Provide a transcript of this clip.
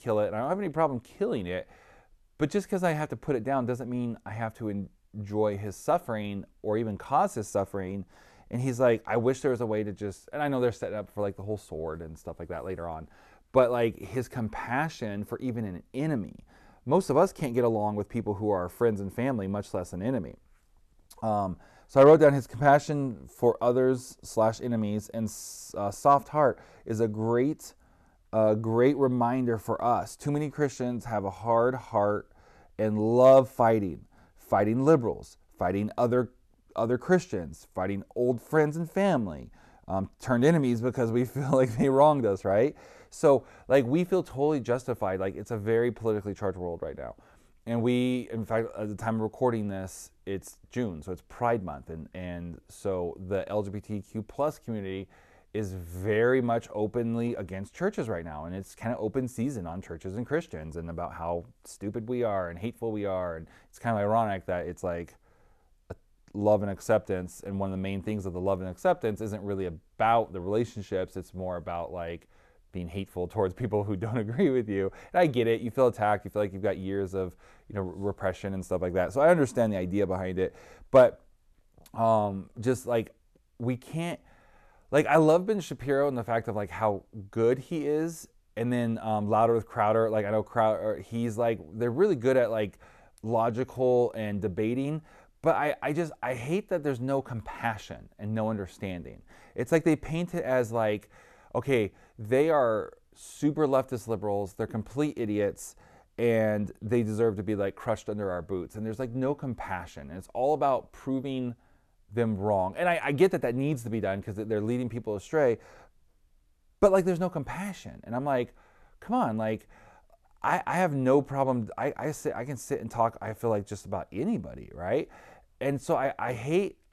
it. And I don't have any problem killing it. But just because I have to put it down doesn't mean I have to enjoy his suffering or even cause his suffering. And he's like, I wish there was a way to just, and I know they're setting up for like the whole sword and stuff like that later on but like his compassion for even an enemy most of us can't get along with people who are friends and family much less an enemy um, so i wrote down his compassion for others slash enemies and a soft heart is a great, a great reminder for us too many christians have a hard heart and love fighting fighting liberals fighting other, other christians fighting old friends and family um, turned enemies because we feel like they wronged us, right? So, like, we feel totally justified. Like, it's a very politically charged world right now, and we, in fact, at the time of recording this, it's June, so it's Pride Month, and and so the LGBTQ plus community is very much openly against churches right now, and it's kind of open season on churches and Christians and about how stupid we are and hateful we are, and it's kind of ironic that it's like love and acceptance and one of the main things of the love and acceptance isn't really about the relationships, it's more about like being hateful towards people who don't agree with you. And I get it, you feel attacked, you feel like you've got years of, you know, repression and stuff like that. So I understand the idea behind it. But um just like we can't like I love Ben Shapiro and the fact of like how good he is and then um louder with Crowder, like I know Crowder he's like they're really good at like logical and debating but I, I just i hate that there's no compassion and no understanding it's like they paint it as like okay they are super leftist liberals they're complete idiots and they deserve to be like crushed under our boots and there's like no compassion and it's all about proving them wrong and i, I get that that needs to be done because they're leading people astray but like there's no compassion and i'm like come on like I have no problem. I I, sit, I can sit and talk. I feel like just about anybody, right? And so I, I hate